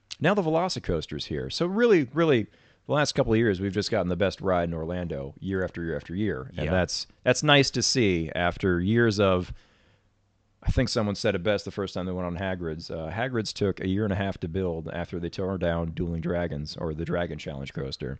now the Velocicoaster is here. So really, really, the last couple of years we've just gotten the best ride in Orlando year after year after year, yeah. and that's that's nice to see after years of. I think someone said it best the first time they went on Hagrid's. Uh, Hagrid's took a year and a half to build after they tore down Dueling Dragons or the Dragon Challenge coaster